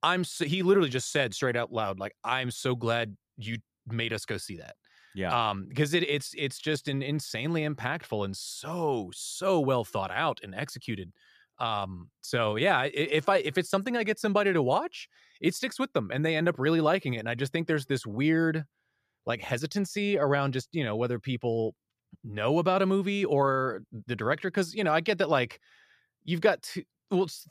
i'm so, he literally just said straight out loud like i'm so glad you made us go see that yeah. Um. Because it it's it's just an insanely impactful and so so well thought out and executed. Um. So yeah. If I if it's something I get somebody to watch, it sticks with them and they end up really liking it. And I just think there's this weird, like, hesitancy around just you know whether people know about a movie or the director. Because you know I get that like you've got t- well it's